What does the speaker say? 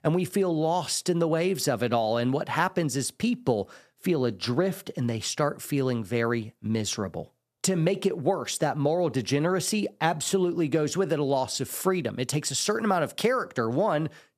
And we feel lost in the waves of it all. And what happens is people. Feel adrift and they start feeling very miserable. To make it worse, that moral degeneracy absolutely goes with it a loss of freedom. It takes a certain amount of character, one,